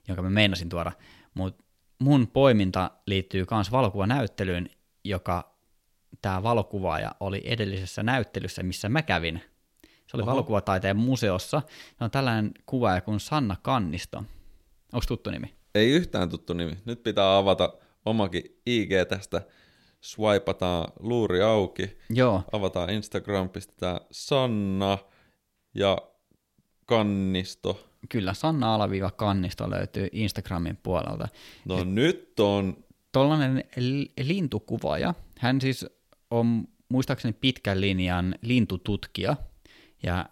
jonka mä meinasin tuoda, Mut mun poiminta liittyy myös valokuvanäyttelyyn, joka tämä valokuvaaja oli edellisessä näyttelyssä, missä mä kävin. Se oli Oho. valokuvataiteen museossa. Se on tällainen kuvaaja kun Sanna Kannisto. Onko tuttu nimi? Ei yhtään tuttu nimi. Nyt pitää avata omakin IG tästä. Swipataan, luuri auki. Joo. Avataan Instagram, pistetään Sanna. Ja kannisto Kyllä, Sanna-kannisto löytyy Instagramin puolelta. No Et nyt on... tuollainen lintukuvaaja. Hän siis on, muistaakseni, pitkän linjan lintututkija. Ja